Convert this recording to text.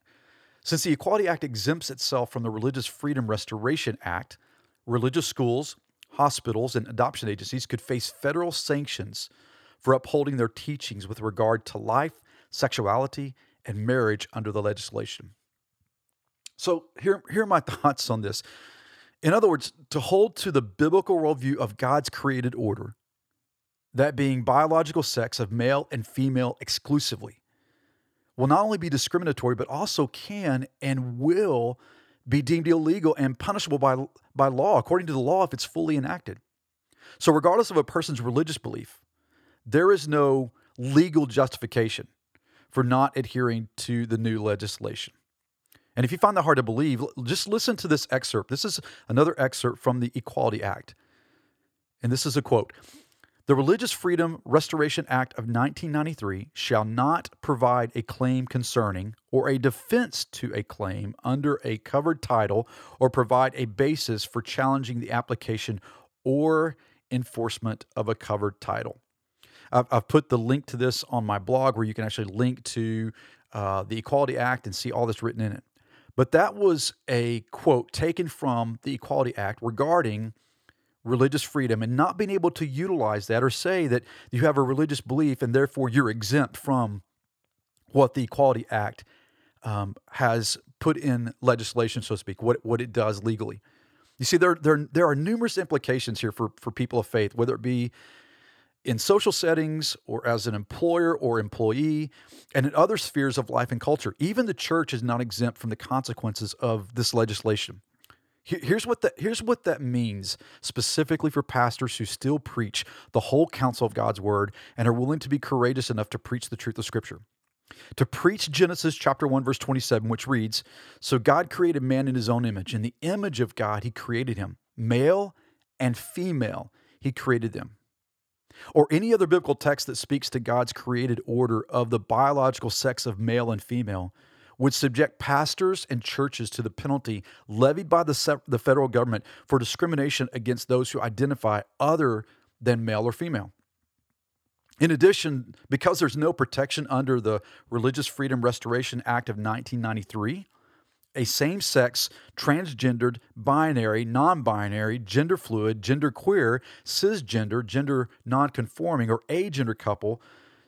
Since the Equality Act exempts itself from the Religious Freedom Restoration Act, religious schools, hospitals, and adoption agencies could face federal sanctions for upholding their teachings with regard to life, sexuality, and marriage under the legislation. So, here, here are my thoughts on this. In other words, to hold to the biblical worldview of God's created order, that being biological sex of male and female exclusively will not only be discriminatory but also can and will be deemed illegal and punishable by by law according to the law if it's fully enacted so regardless of a person's religious belief there is no legal justification for not adhering to the new legislation and if you find that hard to believe just listen to this excerpt this is another excerpt from the equality act and this is a quote the Religious Freedom Restoration Act of 1993 shall not provide a claim concerning or a defense to a claim under a covered title or provide a basis for challenging the application or enforcement of a covered title. I've, I've put the link to this on my blog where you can actually link to uh, the Equality Act and see all this written in it. But that was a quote taken from the Equality Act regarding. Religious freedom and not being able to utilize that or say that you have a religious belief and therefore you're exempt from what the Equality Act um, has put in legislation, so to speak, what, what it does legally. You see, there, there, there are numerous implications here for, for people of faith, whether it be in social settings or as an employer or employee and in other spheres of life and culture. Even the church is not exempt from the consequences of this legislation. Here's what, that, here's what that means specifically for pastors who still preach the whole counsel of god's word and are willing to be courageous enough to preach the truth of scripture to preach genesis chapter 1 verse 27 which reads so god created man in his own image in the image of god he created him male and female he created them or any other biblical text that speaks to god's created order of the biological sex of male and female would subject pastors and churches to the penalty levied by the se- the federal government for discrimination against those who identify other than male or female. In addition, because there's no protection under the Religious Freedom Restoration Act of 1993, a same sex, transgendered, binary, non binary, gender fluid, gender queer, cisgender, gender nonconforming conforming, or agender couple